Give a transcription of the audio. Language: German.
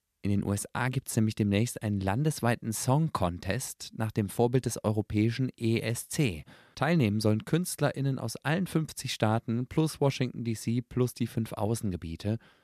in den USA gibt es nämlich demnächst einen landesweiten Song Contest nach dem Vorbild des europäischen ESC. Teilnehmen sollen Künstlerinnen aus allen 50 Staaten plus Washington DC plus die fünf Außengebiete,